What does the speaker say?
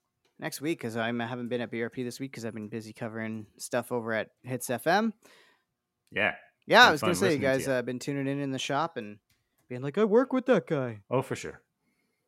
next week because I haven't been at BRP this week because I've been busy covering stuff over at Hits FM. Yeah. Yeah, That's I was going to say, you guys have uh, been tuning in in the shop and being like, I work with that guy. Oh, for sure.